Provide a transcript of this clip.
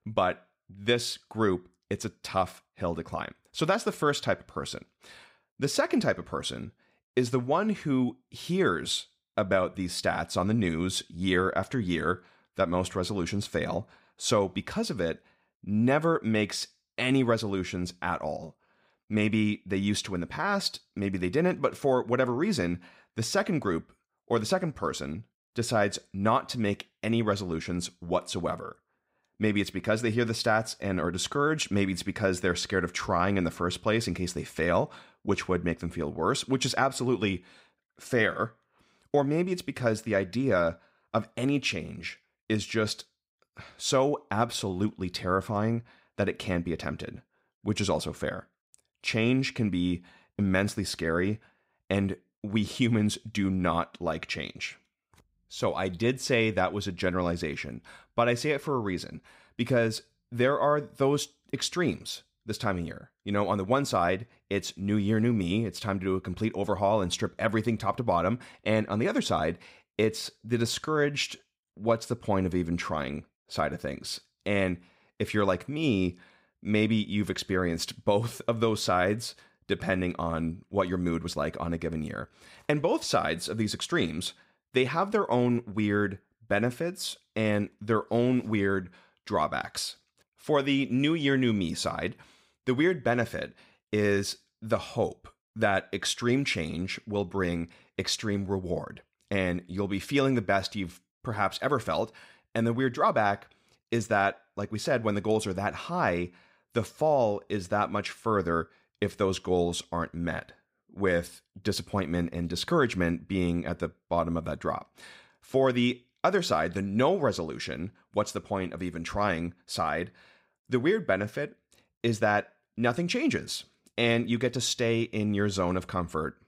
but this group, it's a tough hill to climb. So that's the first type of person. The second type of person is the one who hears about these stats on the news year after year. That most resolutions fail, so because of it, never makes any resolutions at all. Maybe they used to in the past, maybe they didn't, but for whatever reason, the second group or the second person decides not to make any resolutions whatsoever. Maybe it's because they hear the stats and are discouraged, maybe it's because they're scared of trying in the first place in case they fail, which would make them feel worse, which is absolutely fair, or maybe it's because the idea of any change. Is just so absolutely terrifying that it can't be attempted, which is also fair. Change can be immensely scary, and we humans do not like change. So I did say that was a generalization, but I say it for a reason because there are those extremes this time of year. You know, on the one side, it's new year, new me. It's time to do a complete overhaul and strip everything top to bottom. And on the other side, it's the discouraged. What's the point of even trying side of things? And if you're like me, maybe you've experienced both of those sides, depending on what your mood was like on a given year. And both sides of these extremes, they have their own weird benefits and their own weird drawbacks. For the new year, new me side, the weird benefit is the hope that extreme change will bring extreme reward and you'll be feeling the best you've. Perhaps ever felt. And the weird drawback is that, like we said, when the goals are that high, the fall is that much further if those goals aren't met, with disappointment and discouragement being at the bottom of that drop. For the other side, the no resolution, what's the point of even trying side, the weird benefit is that nothing changes and you get to stay in your zone of comfort,